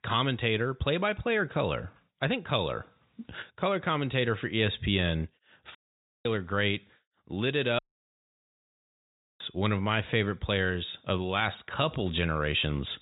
commentator, play-by-player color. I think color, color commentator for ESPN. Baylor great lit it up occasions. One of my favorite players of the last couple generations